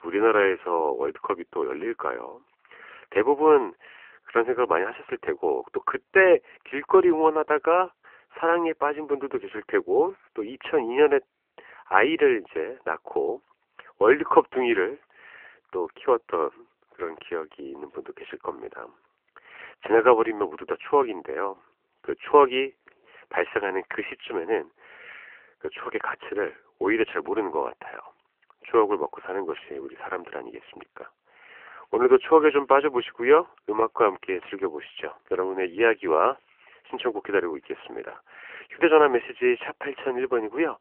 우리나라에서 월드컵이 또 열릴까요? 대부분 그런 생각을 많이 하셨을 테고, 또 그때 길거리 응원하다가 사랑에 빠진 분들도 계실 테고, 또 2002년에 아이를 이제 낳고 월드컵 둥이를 또 키웠던 그런 기억이 있는 분도 계실 겁니다. 지나가 버리면 모두 다 추억인데요. 그 추억이 발생하는 그 시점에는 그 추억의 가치를 오히려 잘 모르는 것 같아요. 추억을 먹고 사는 것이 우리 사람들 아니겠습니까. 오늘도 추억에 좀 빠져보시고요. 음악과 함께 즐겨보시죠. 여러분의 이야기와 신청 꼭 기다리고 있겠습니다. 휴대전화 메시지 샵 8001번이고요.